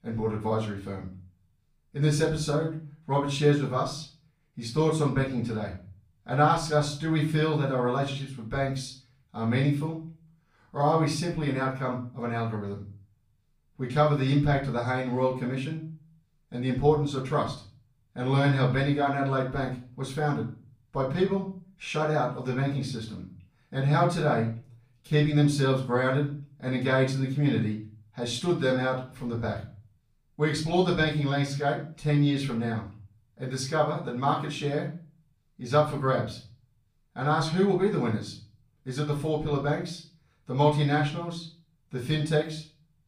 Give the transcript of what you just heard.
and Board Advisory Firm. In this episode, Robert shares with us his thoughts on banking today and asks us do we feel that our relationships with banks are meaningful or are we simply an outcome of an algorithm? We cover the impact of the Hain Royal Commission and the importance of trust and learn how Bendigo and Adelaide Bank was founded by people shut out of the banking system and how today, Keeping themselves grounded and engaged in the community has stood them out from the pack. We explore the banking landscape 10 years from now and discover that market share is up for grabs and ask who will be the winners. Is it the four pillar banks, the multinationals, the fintechs,